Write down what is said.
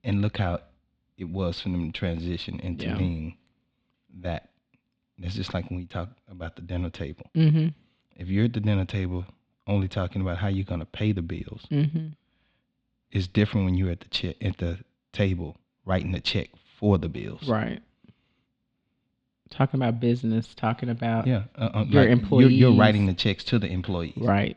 and look how it was for them to transition into yeah. being that it's just like when we talk about the dinner table mm-hmm. if you're at the dinner table only talking about how you're going to pay the bills mm-hmm. it's different when you're at the che- at the table writing the check for the bills right Talking about business, talking about yeah, uh, uh, your like employees. You're, you're writing the checks to the employees. Right.